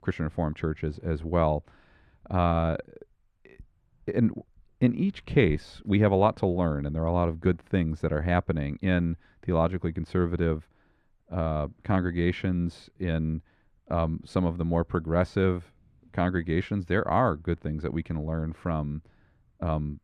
Christian Reformed churches as well. Uh, and in each case, we have a lot to learn, and there are a lot of good things that are happening in theologically conservative uh, congregations. In um, some of the more progressive congregations, there are good things that we can learn from um,